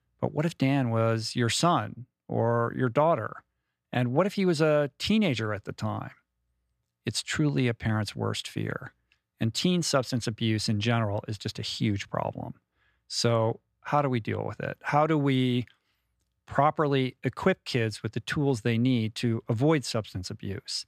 But what if Dan was your son or your daughter? And what if he was a teenager at the time? It's truly a parent's worst fear. And teen substance abuse in general is just a huge problem. So, how do we deal with it? How do we properly equip kids with the tools they need to avoid substance abuse?